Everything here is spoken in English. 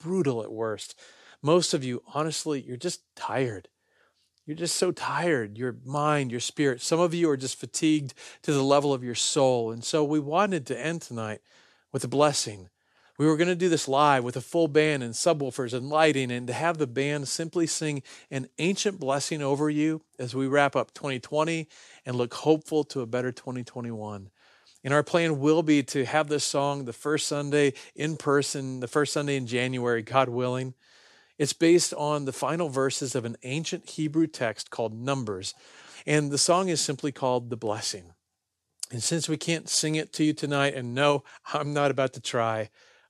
at worst. Most of you, honestly, you're just tired. You're just so tired, your mind, your spirit. Some of you are just fatigued to the level of your soul. And so, we wanted to end tonight with a blessing. We were going to do this live with a full band and subwoofers and lighting, and to have the band simply sing an ancient blessing over you as we wrap up 2020 and look hopeful to a better 2021. And our plan will be to have this song the first Sunday in person, the first Sunday in January, God willing. It's based on the final verses of an ancient Hebrew text called Numbers. And the song is simply called The Blessing. And since we can't sing it to you tonight, and no, I'm not about to try.